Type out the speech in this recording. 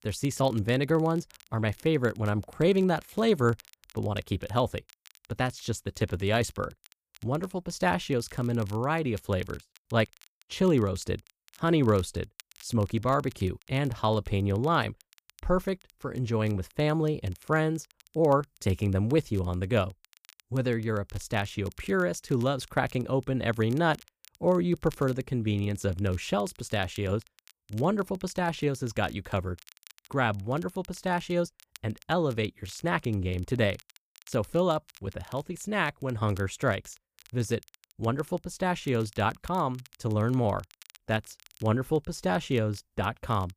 Their sea salt and vinegar ones are my favorite when I'm craving that flavor, but want to keep it healthy. But that's just the tip of the iceberg. Wonderful pistachios come in a variety of flavors. Like chili roasted, honey roasted, smoky barbecue, and jalapeno lime, perfect for enjoying with family and friends or taking them with you on the go. Whether you're a pistachio purist who loves cracking open every nut or you prefer the convenience of no shells pistachios, Wonderful Pistachios has got you covered. Grab Wonderful Pistachios and elevate your snacking game today. So fill up with a healthy snack when hunger strikes. Visit WonderfulPistachios.com to learn more. That's WonderfulPistachios.com.